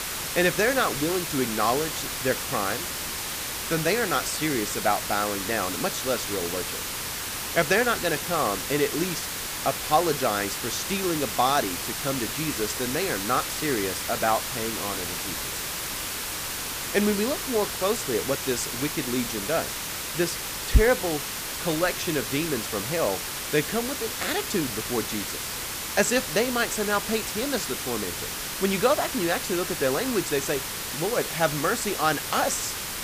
And if they're not willing to acknowledge their crime, then they are not serious about bowing down, much less real worship. If they're not going to come and at least Apologize for stealing a body to come to Jesus, then they are not serious about paying honor to Jesus. And when we look more closely at what this wicked legion does, this terrible collection of demons from hell, they come with an attitude before Jesus, as if they might somehow paint him as the tormentor. When you go back and you actually look at their language, they say, Lord, have mercy on us.